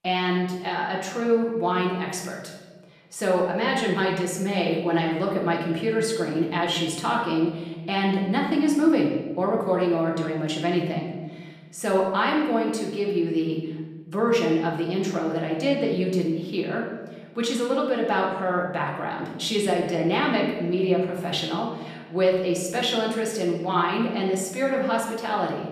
and uh, a true wine expert. So imagine my dismay when I look at my computer screen as she's talking, and nothing is moving or recording or doing much of anything. So I'm going to give you the version of the intro that I did that you didn't hear. Which is a little bit about her background. She is a dynamic media professional with a special interest in wine and the spirit of hospitality.